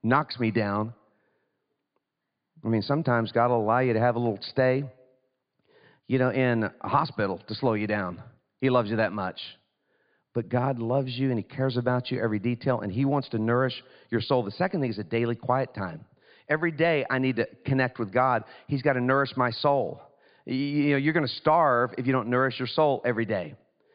knocks me down I mean, sometimes God will allow you to have a little stay, you know, in a hospital to slow you down. He loves you that much. But God loves you and He cares about you, every detail, and He wants to nourish your soul. The second thing is a daily quiet time. Every day I need to connect with God. He's got to nourish my soul. You know, you're going to starve if you don't nourish your soul every day.